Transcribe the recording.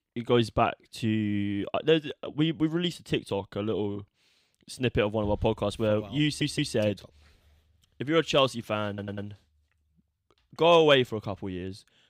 it goes back to. Uh, we we released a TikTok, a little snippet of one of our podcasts where well, you said, TikTok. if you're a Chelsea fan, go away for a couple of years,